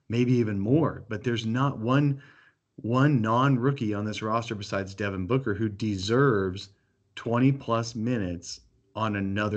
maybe even more. But there's not one one non-rookie on this roster besides Devin Booker who deserves 20 plus minutes on